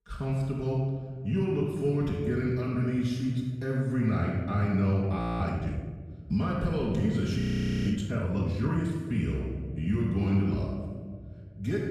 comfortable you'll look forward to getting under these sheets every night i know i do. My Pillow Giza sheets have a luxurious feel you're going to love. Get